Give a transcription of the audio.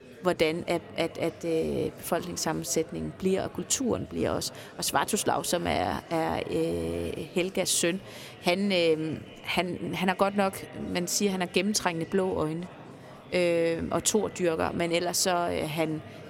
hvordan at, at, at, befolkningssammensætningen bliver, og kulturen bliver også. Og Svartoslav, som er, er Helgas søn, han, han, han, har godt nok, man siger, han har gennemtrængende blå øjne og to dyrker, men ellers så er han,